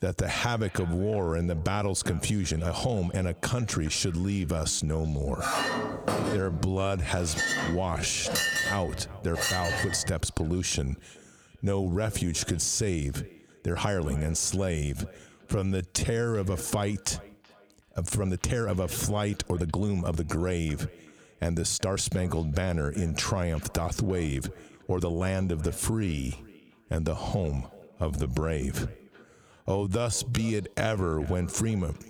that the havoc of war and the battle's confusion a home and a country should leave us no more their blood has washed out their foul footsteps pollution no refuge could save their hireling and slave from the terror of a fight from the terror of a flight or the gloom of the grave and the star spangled banner in triumph doth wave, O'er the land of the free and the home of the brave. O oh, thus be it ever when freemen